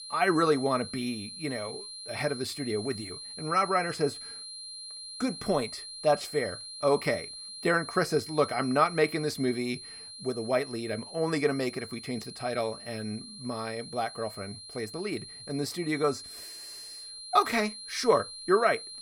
i really want to be you know ahead of the studio with you and rob reiner says good point that's fair okay darren chris says look i'm not making this movie with a white lead. I'm only going to make it if we change the title and my black girlfriend plays the lead." And the studio goes, okay, sure. You're right.